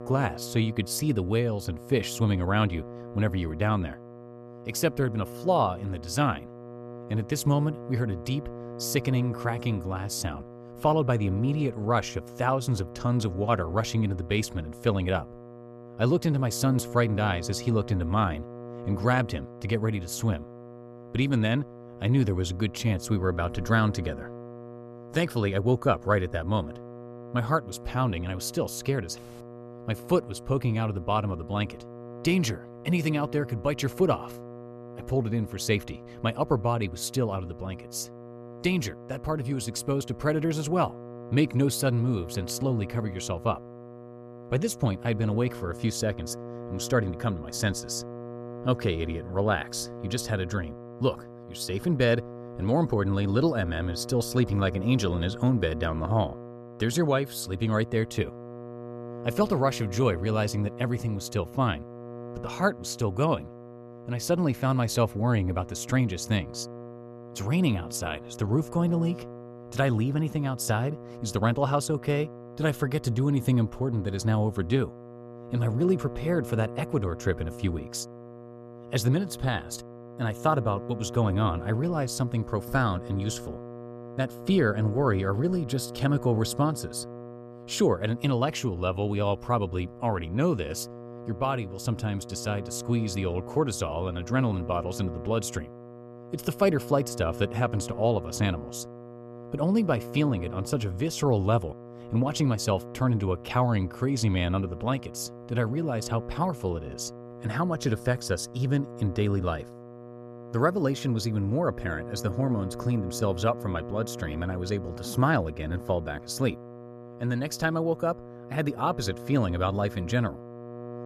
glass so you could see the whales and fish swimming around you whenever you were down there. Except there had been a flaw in the design. And at this moment, we heard a deep, sickening, cracking glass sound, followed by the immediate rush of thousands of tons of water rushing into the basement and filling it up. I looked into my son's frightened eyes as he looked into mine and grabbed him to get ready to swim. But even then, I knew there was a good chance we were about to drown together. Thankfully, I woke up right at that moment. My heart was pounding and I was still scared as hell. My foot was poking out of the bottom of the blanket. Danger. Anything out there could bite your foot off. I pulled it in for safety. My upper body was still out of the blankets. Danger. That part of you is exposed to predators as well. Make no sudden moves and slowly cover yourself up. By this point, I had been awake for a few seconds and was starting to come to my senses. Okay, idiot, relax. You just had a dream. Look, you're safe in bed, and more importantly, little MM is still sleeping like an angel in his own bed down the hall. There's your wife sleeping right there, too. I felt a rush of joy realizing that everything was still fine, but the heart was still going, and I suddenly found myself worrying about the strangest things. It's raining outside. Is the roof going to leak? Did I leave anything outside? Is the rental house okay? Did I forget to do anything important that is now overdue? Am I really prepared for that Ecuador trip in a few weeks? As the minutes passed and I thought about what was going on, I realized something profound and useful that fear and worry are really just chemical responses. Sure, at an intellectual level, we all probably already know this. Your body will sometimes decide to squeeze the old cortisol and adrenaline bottles into the bloodstream. It's the fight or flight stuff that happens to all of us animals. But only by feeling it on such a visceral level. And watching myself turn into a cowering crazy man under the blankets, did I realize how powerful it is and how much it affects us even in daily life? The revelation was even more apparent as the hormones cleaned themselves up from my bloodstream and I was able to smile again and fall back asleep. And the next time I woke up, I had the opposite feeling about life in general.